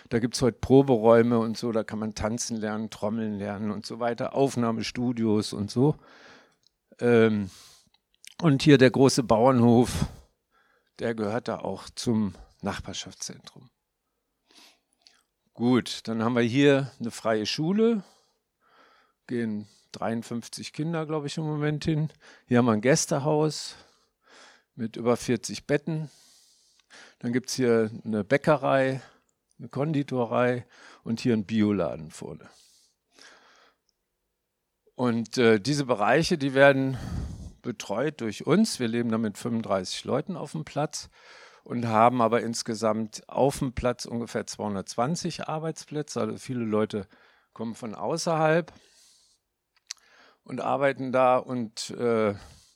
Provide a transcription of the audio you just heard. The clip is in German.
Da gibt es heute Proberäume und so, da kann man tanzen lernen, trommeln lernen und so weiter, Aufnahmestudios und so. Ähm, und hier der große Bauernhof, der gehört da auch zum Nachbarschaftszentrum. Gut, dann haben wir hier eine freie Schule, gehen 53 Kinder, glaube ich, im Moment hin. Hier haben wir ein Gästehaus mit über 40 Betten. Dann gibt es hier eine Bäckerei, eine Konditorei und hier ein Bioladen vorne. Und äh, diese Bereiche, die werden... Betreut durch uns. Wir leben da mit 35 Leuten auf dem Platz und haben aber insgesamt auf dem Platz ungefähr 220 Arbeitsplätze. Also viele Leute kommen von außerhalb und arbeiten da. Und äh,